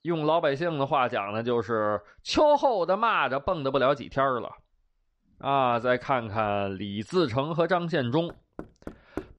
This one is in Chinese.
用老百姓的话讲呢，就是秋后的蚂蚱蹦跶不了几天了。啊，再看看李自成和张献忠